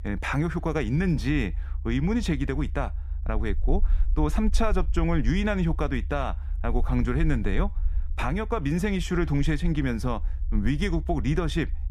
방역 효과가 있는지 의문이 제기되고 있다. 라고 했고 또 3차 접종을 유인하는 효과도 있다고 라 강조를 했는데요. 방역과 민생 이슈를 동시에 챙기면서 위기 극복 리더십